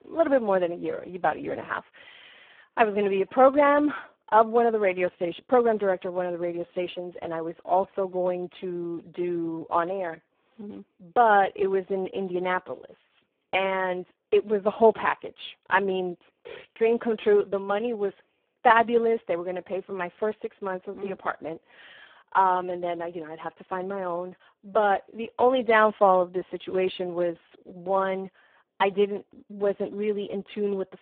a little bit more than a year, about a year and a half. I was going to be a program of one of the radio station program director of one of the radio stations and I was also going to do on air. Mm-hmm. But it was in Indianapolis and it was the whole package. I mean dream come true. The money was Fabulous! They were going to pay for my first six months of the mm-hmm. apartment, um, and then I, you know I'd have to find my own. But the only downfall of this situation was one: I didn't wasn't really in tune with the